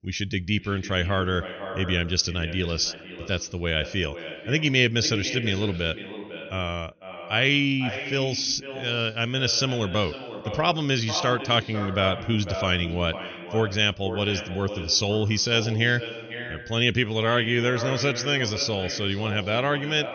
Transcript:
We should dig deeper and try harder. Maybe I'm just an idealist, but that's the way I feel. I think you may have misunderstood me a little bit. Uh, i feel uh, i'm in a similar boat the problem is you start talking about who's defining what for example what is the worth of a soul he says in here there are plenty of people that argue there's no such thing as a soul so do you want to have that argument